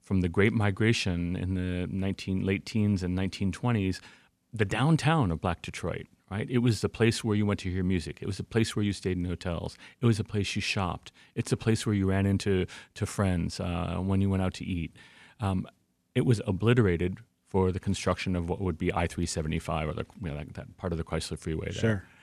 from the Great Migration in the 19, late teens and 1920s. The downtown of Black Detroit, right? It was the place where you went to hear music. It was the place where you stayed in hotels. It was a place you shopped. It's a place where you ran into to friends uh, when you went out to eat. Um, it was obliterated for the construction of what would be I-375, or the you know, that, that part of the Chrysler Freeway there.